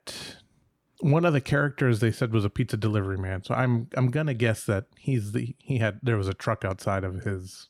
one of the characters they said was a pizza delivery man. So I'm I'm gonna guess that he's the he had there was a truck outside of his